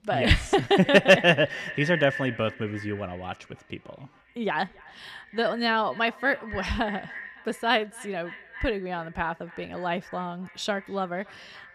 but these are definitely both movies you want to watch with people. Yeah. The, now, my first. Besides, you know, putting me on the path of being a lifelong shark lover.